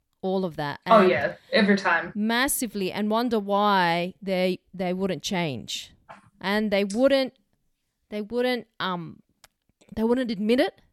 all of that oh yeah every time. massively and wonder why they they wouldn't change and they wouldn't they wouldn't um they wouldn't admit it